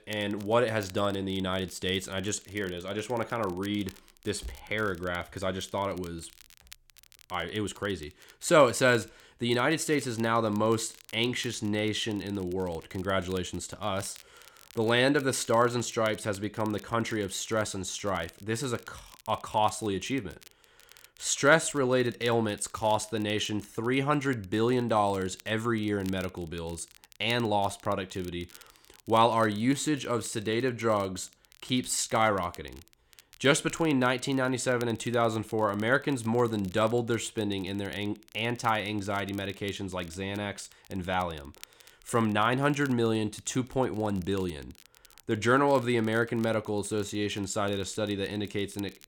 and what it has done in the United States. And I just here it is. I just want to kind of read this paragraph because I just thought it was, I it was crazy. So it says. The United States is now the most anxious nation in the world. Congratulations to us. The land of the stars and stripes has become the country of stress and strife. This is a, a costly achievement. Stress related ailments cost the nation $300 billion every year in medical bills and lost productivity, while our usage of sedative drugs keeps skyrocketing. Just between 1997 and 2004, Americans more than doubled their spending in their anti anxiety medications like Xanax and Valium from 900 million to 2.1 billion. The Journal of the American Medical Association cited a study that indicates an